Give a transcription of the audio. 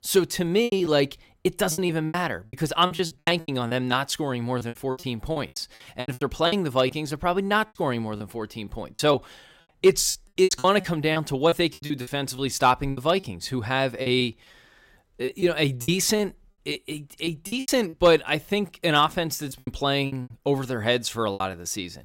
so, to me, like it doesn't even matter because i'm just banking on them not scoring more than 14 points and if they're playing the vikings they're probably not scoring more than 14 points so it's it's going to come down to what they could do defensively stopping the vikings who have a you know a decent a, a, a decent but i think an offense that's been playing over their heads for a lot of the